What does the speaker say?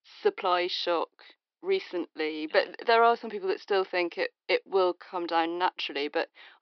supply shock recently, but there are some people that still think it, it will come down naturally. But